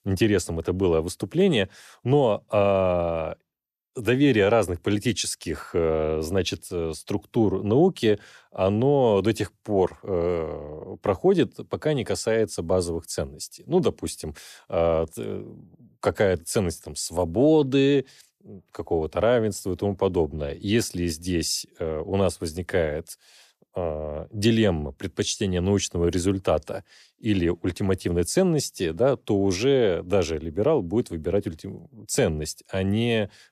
интересным это было выступление но доверие разных политических значит, структур науки, оно до тех пор проходит, пока не касается базовых ценностей. Ну, допустим, какая-то ценность там, свободы, какого-то равенства и тому подобное. Если здесь у нас возникает дилемма предпочтения научного результата или ультимативной ценности, да, то уже даже либерал будет выбирать ценность, а не